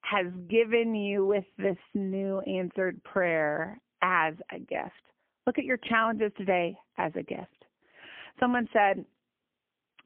has given you with this new answered prayer as a gift. Look at your challenges today as a gift. Someone said,